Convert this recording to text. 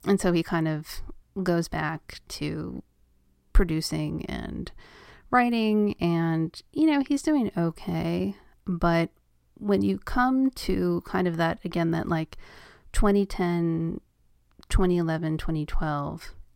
and so he kind of goes back to producing and writing and you know he's doing okay but when you come to kind of that again that like 2010 2011 2012